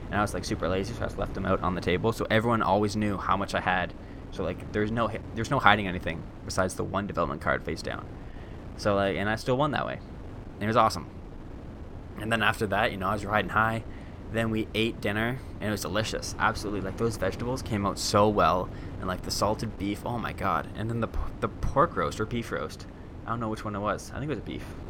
And I was like super lazy, so I just left them out on the table, so everyone always knew how much I had. So like, there's no there's no hiding anything besides the one development card face down. So like, and I still won that way. and It was awesome. And then after that, you know, I was riding high. Then we ate dinner, and it was delicious. Absolutely, like those vegetables came out so well, and like the salted beef, oh my god! And then the the pork roast or beef roast, I don't know which one it was. I think it was a beef.